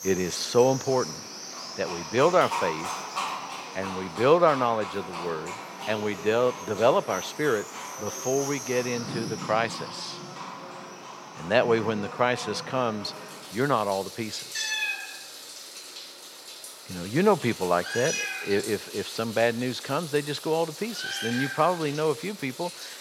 it is so important that we build our faith and we build our knowledge of the word and we de- develop our spirit before we get into the crisis and that way when the crisis comes you're not all to pieces. You know, you know people like that. If if some bad news comes, they just go all to pieces. Then you probably know a few people